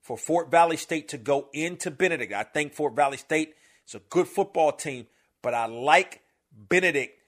For Fort Valley State to go into Benedict. I think Fort Valley State is a good football team, but I like Benedict